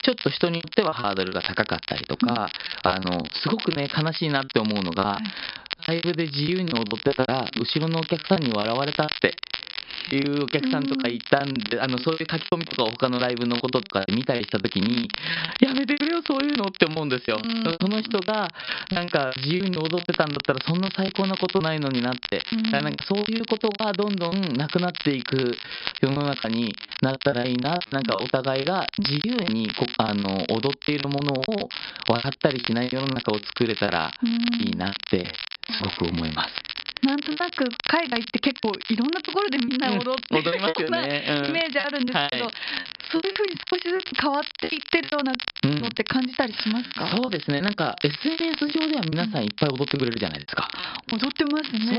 ちょっっっとと人によってはハードルが高かかたりとか、うん、あのすごくね悲しいなって思うのがライブで自由に踊ってたら後ろのお客さんに笑われたっていうお客さんとかいたんでうんあのそういう書き込みとかを他のライブのこととかで見たりした時にやめてくれよそういういのって思うんですよその人がなんか自由に踊ってたんだったらそんな最高なことないのになってん,だからなんかそういうことがどんどんなくなっていく。世の中にななったらいいなってなんかお互いが自由にこあの踊っているものを笑ったりしない世の中を作れたらいいなってすごく思います。うん、なんとなく海外って結構いろんなところでみんな踊ってるような、うんよねうん、イメージあるんですけど、うんはい、そういうふうに少しずつ変わっていってるようなのって感じたりしますか、うん、そうですねなんか sns 上では皆さんいっぱい踊ってくれるじゃないですか、うん、踊ってます、ね、そ